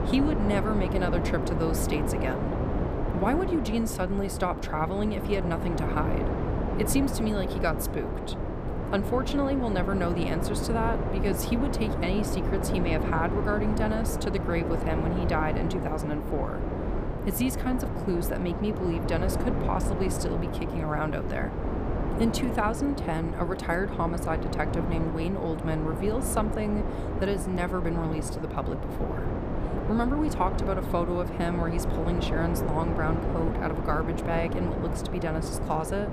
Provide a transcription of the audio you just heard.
he would never make another trip to those states again. Why would Eugene suddenly stop traveling if he had nothing to hide? It seems to me like he got spooked. Unfortunately, we'll never know the answers to that because he would take any secrets he may have had regarding Dennis to the grave with him when he died in 2004. It's these kinds of clues that make me believe Dennis could possibly still be kicking around out there. In 2010, a retired homicide detective named Wayne Oldman reveals something that has never been released to the public before. Remember, we talked about a photo of him where he's pulling Sharon's long brown coat out of a garbage bag in what looks to be Dennis's closet?